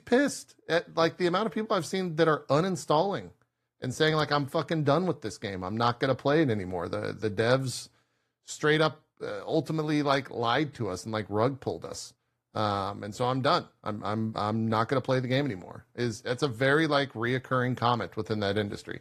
pissed at like the amount of people I've seen that are uninstalling and saying like I'm fucking done with this game. I'm not gonna play it anymore. The the devs straight up uh, ultimately like lied to us and like rug pulled us um and so i'm done i'm i'm i'm not gonna play the game anymore is it's a very like reoccurring comment within that industry